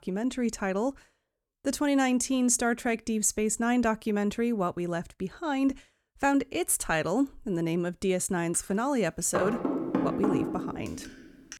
title the 2019 star trek deep space nine documentary what we left behind Found its title in the name of DS9's finale episode, What We Leave Behind.